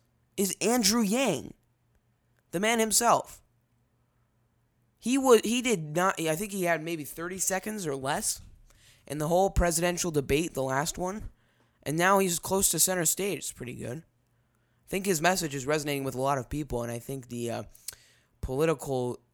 is andrew yang the man himself. he would he did not i think he had maybe thirty seconds or less in the whole presidential debate the last one. And now he's close to center stage. It's pretty good. I think his message is resonating with a lot of people, and I think the uh, political